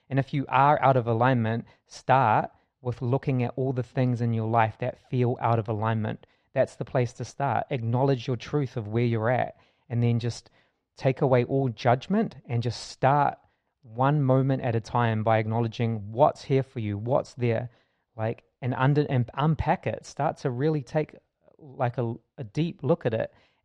and if you are out of alignment start with looking at all the things in your life that feel out of alignment that's the place to start. Acknowledge your truth of where you're at. And then just take away all judgment and just start one moment at a time by acknowledging what's here for you, what's there. Like and, under, and unpack it. Start to really take like a, a deep look at it.